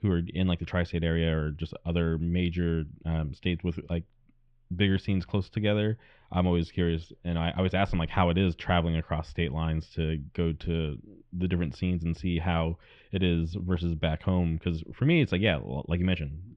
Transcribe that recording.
are in like the tri state area or just other major um, states with like bigger scenes close together, I'm always curious. And I, I always ask them like how it is traveling across state lines to go to the different scenes and see how it is versus back home. Cause for me, it's like, yeah, well, like you mentioned,